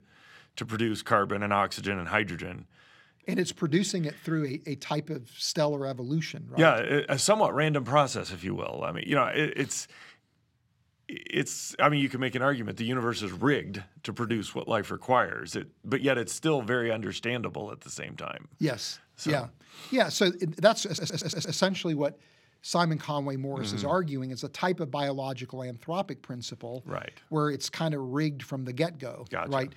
to produce carbon and oxygen and hydrogen and it's producing it through a, a type of stellar evolution, right? Yeah, a, a somewhat random process, if you will. I mean, you know, it, it's it's. I mean, you can make an argument: the universe is rigged to produce what life requires. It, but yet it's still very understandable at the same time. Yes. So. Yeah. Yeah. So it, that's essentially what Simon Conway Morris mm-hmm. is arguing: it's a type of biological anthropic principle, right. Where it's kind of rigged from the get-go, gotcha. right,